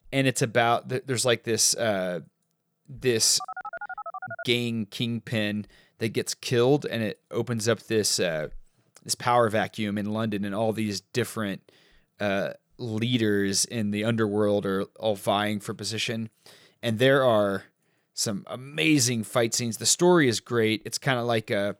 and it's about there's like this uh, this gang kingpin that gets killed and it opens up this, uh, this power vacuum in london and all these different uh, leaders in the underworld are all vying for position and there are some amazing fight scenes the story is great it's kind of like a